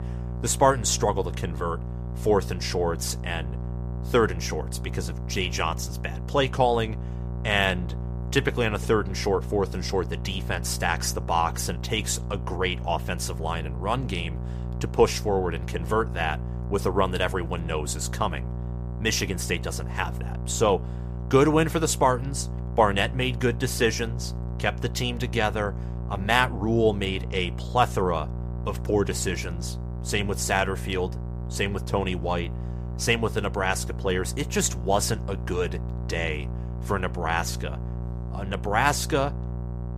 the Spartans struggle to convert fourth and shorts and third and shorts because of Jay Johnson's bad play calling. And typically on a third and short, fourth and short, the defense stacks the box and takes a great offensive line and run game to push forward and convert that with a run that everyone knows is coming michigan state doesn't have that so good win for the spartans barnett made good decisions kept the team together a uh, matt rule made a plethora of poor decisions same with satterfield same with tony white same with the nebraska players it just wasn't a good day for nebraska uh, nebraska